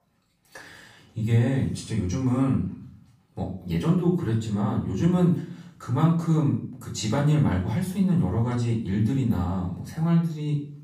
이게 진짜 요즘은 뭐 예전도 그랬지만 요즘은 그만큼 그 집안일 말고 할수 있는 여러 가지 일들이나 뭐 생활들이